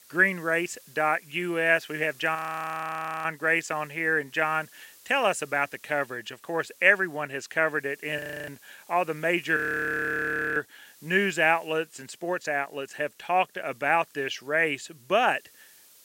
GreenRace.us. We have John Grace on here, and John, tell us about the coverage. Of course, everyone has covered it, and all the major news outlets and sports outlets have talked about this race, but.